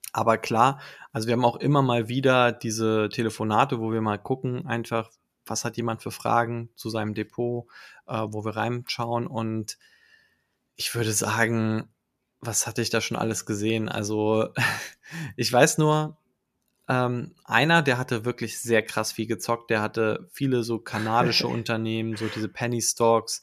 Aber klar, also wir haben auch immer mal wieder diese Telefonate, wo wir mal gucken, einfach was hat jemand für Fragen zu seinem Depot, äh, wo wir reinschauen und ich würde sagen, was hatte ich da schon alles gesehen? Also ich weiß nur, ähm, einer, der hatte wirklich sehr krass viel gezockt, der hatte viele so kanadische Unternehmen, so diese Penny Stocks.